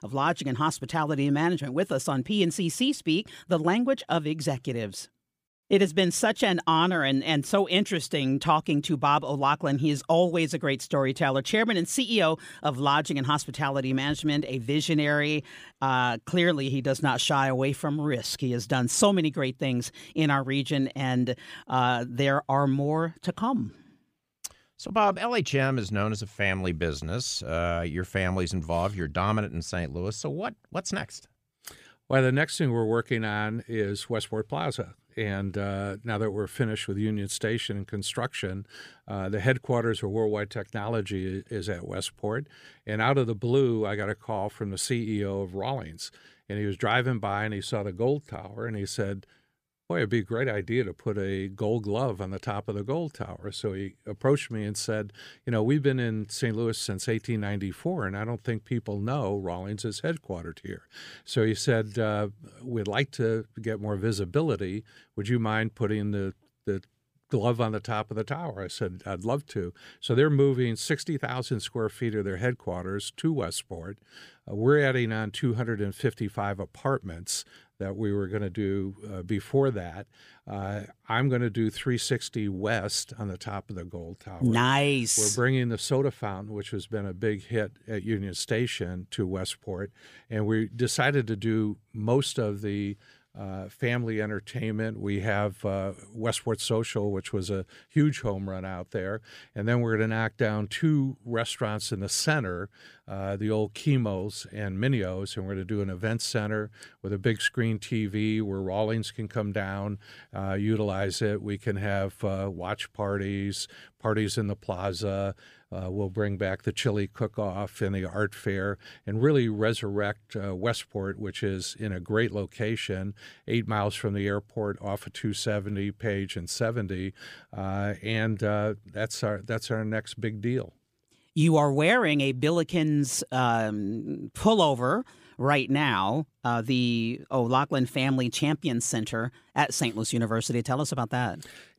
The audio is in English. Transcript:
of Lodging and Hospitality and Management, with us on PNCC Speak, the Language of Executives. It has been such an honor and, and so interesting talking to Bob O'Lachlan. He is always a great storyteller, chairman and CEO of Lodging and Hospitality Management, a visionary. Uh, clearly, he does not shy away from risk. He has done so many great things in our region, and uh, there are more to come. So, Bob, LHM is known as a family business. Uh, your family's involved. You're dominant in St. Louis. So, what what's next? Well, the next thing we're working on is Westport Plaza. And uh, now that we're finished with Union Station and construction, uh, the headquarters for Worldwide Technology is at Westport. And out of the blue, I got a call from the CEO of Rawlings. And he was driving by and he saw the gold tower and he said, Boy, it'd be a great idea to put a gold glove on the top of the gold tower. So he approached me and said, You know, we've been in St. Louis since 1894, and I don't think people know Rawlings is headquartered here. So he said, uh, We'd like to get more visibility. Would you mind putting the, the Glove on the top of the tower. I said, I'd love to. So they're moving 60,000 square feet of their headquarters to Westport. Uh, we're adding on 255 apartments that we were going to do uh, before that. Uh, I'm going to do 360 West on the top of the Gold Tower. Nice. We're bringing the soda fountain, which has been a big hit at Union Station, to Westport. And we decided to do most of the Family entertainment. We have uh, Westport Social, which was a huge home run out there. And then we're going to knock down two restaurants in the center, uh, the old Chemos and Minios. And we're going to do an event center with a big screen TV where Rawlings can come down, uh, utilize it. We can have uh, watch parties, parties in the plaza. Uh, we'll bring back the chili cook-off and the art fair and really resurrect uh, Westport, which is in a great location, eight miles from the airport, off of 270 Page and 70. Uh, and uh, that's, our, that's our next big deal. You are wearing a Billikens um, pullover right now, uh, the O'Loughlin oh, Family Champions Center. At St. Louis University. Tell us about that.